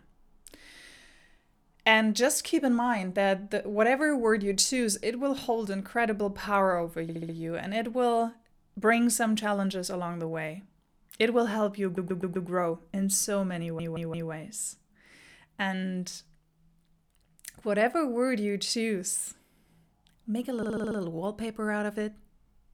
And just keep in mind that the, whatever word you choose, it will hold incredible power over you and it will bring some challenges along the way. It will help you grow in so many ways. And whatever word you choose, Make a little wallpaper out of it,